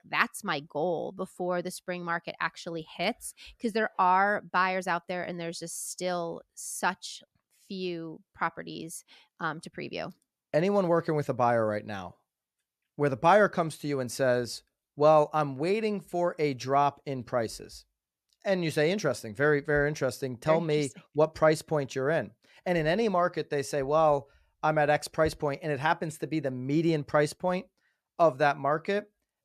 that's my goal before the spring market actually hits, because there are buyers out there, and there's just still such few properties um, to preview. Anyone working with a buyer right now, where the buyer comes to you and says, Well, I'm waiting for a drop in prices. And you say, Interesting, very, very interesting. Tell very interesting. me what price point you're in. And in any market, they say, Well, I'm at X price point. And it happens to be the median price point of that market